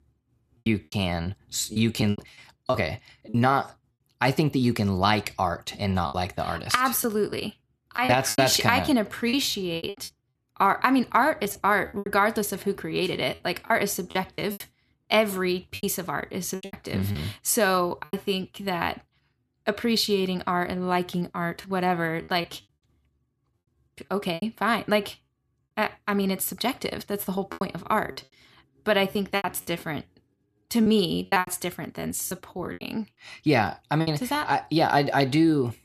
you can you can okay not i think that you can like art and not like the artist absolutely i appreciate kinda... i can appreciate art i mean art is art regardless of who created it like art is subjective every piece of art is subjective mm-hmm. so i think that appreciating art and liking art whatever like okay fine like i, I mean it's subjective that's the whole point of art but i think that's different to me, that's different than supporting. Yeah. I mean, that- I, yeah, I, I do